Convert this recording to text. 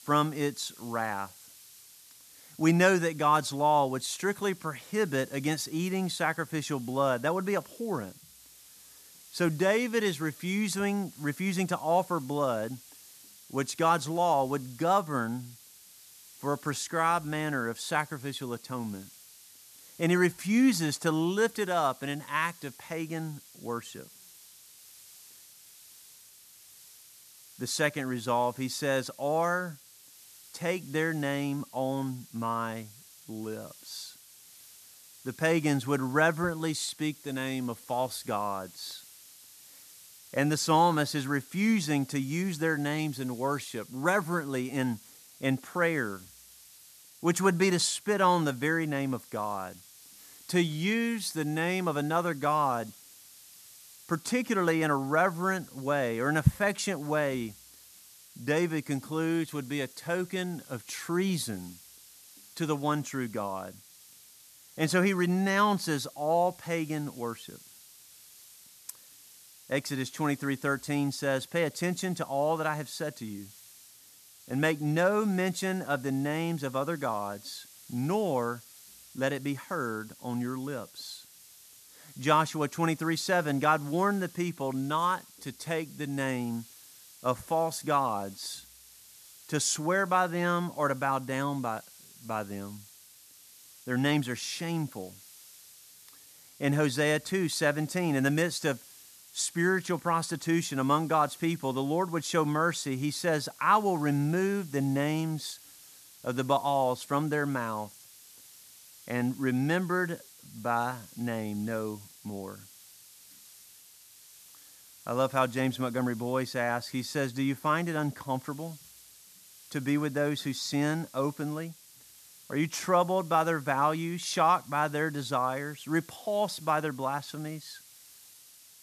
from its wrath. We know that God's law would strictly prohibit against eating sacrificial blood. That would be abhorrent. So David is refusing, refusing to offer blood, which God's law would govern for a prescribed manner of sacrificial atonement. And he refuses to lift it up in an act of pagan worship. The second resolve, he says, or take their name on my lips. The pagans would reverently speak the name of false gods. And the psalmist is refusing to use their names in worship, reverently in, in prayer, which would be to spit on the very name of God, to use the name of another God particularly in a reverent way or an affectionate way david concludes would be a token of treason to the one true god and so he renounces all pagan worship exodus 23:13 says pay attention to all that i have said to you and make no mention of the names of other gods nor let it be heard on your lips Joshua 23 7, God warned the people not to take the name of false gods, to swear by them, or to bow down by, by them. Their names are shameful. In Hosea 2:17, in the midst of spiritual prostitution among God's people, the Lord would show mercy. He says, I will remove the names of the Ba'als from their mouth, and remembered by name, no more. I love how James Montgomery Boyce asks, he says, Do you find it uncomfortable to be with those who sin openly? Are you troubled by their values, shocked by their desires, repulsed by their blasphemies?